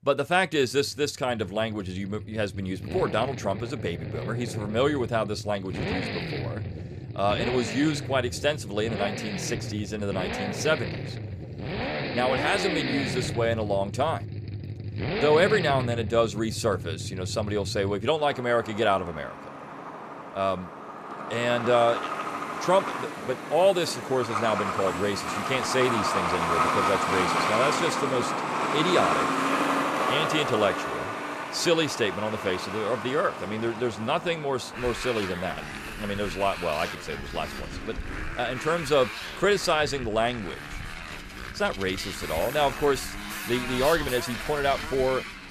But the fact is this, this kind of language has been used before. Donald Trump is a baby boomer. He's familiar with how this language is used before. Uh, and it was used quite extensively in the 1960s into the 1970s. Now, it hasn't been used this way in a long time. Though every now and then it does resurface. You know, somebody will say, well, if you don't like America, get out of America. Um, and uh, Trump, but all this, of course, has now been called racist. You can't say these things anymore because that's racist. Now, that's just the most idiotic, anti intellectual, silly statement on the face of the, of the earth. I mean, there, there's nothing more, more silly than that. I mean, there's a lot, well, I could say there's lots more. But uh, in terms of criticizing the language, it's not racist at all. Now, of course, the, the argument is he pointed out for